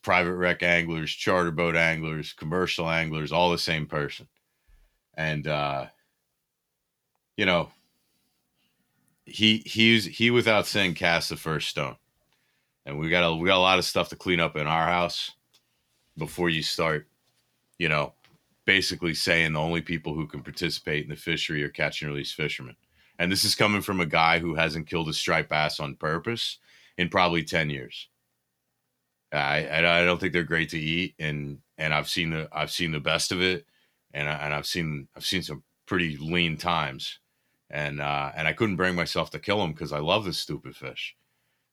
private wreck anglers charter boat anglers commercial anglers all the same person and uh you know he he's he without saying cast the first stone and we got a we got a lot of stuff to clean up in our house before you start you know basically saying the only people who can participate in the fishery are catch and release fishermen and this is coming from a guy who hasn't killed a striped ass on purpose in probably 10 years I, I don't think they're great to eat and and i've seen the i've seen the best of it and, I, and i've seen i've seen some pretty lean times and uh, and i couldn't bring myself to kill them cuz i love this stupid fish